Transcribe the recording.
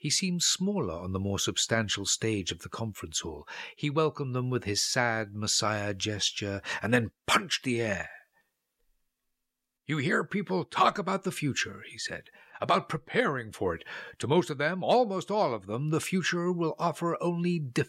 He seemed smaller on the more substantial stage of the conference hall. He welcomed them with his sad messiah gesture, and then punched the air. You hear people talk about the future, he said, about preparing for it. To most of them, almost all of them, the future will offer only